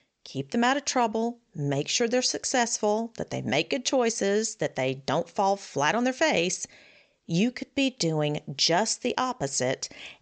keep them out of trouble, make sure they're successful, that they make good choices, that they don't fall flat on their face, you could be doing just the opposite